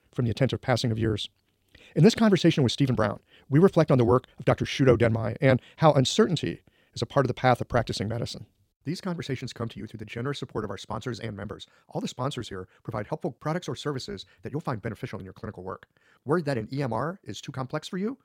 from the attentive passing of years. In this conversation with Stephen Brown, we reflect on the work of Dr. Shudo Denmai and how uncertainty is a part of the path of practicing medicine. These conversations come to you through the generous support of our sponsors and members. All the sponsors here provide helpful products or services that you'll find beneficial in your clinical work. Worried that an EMR is too complex for you?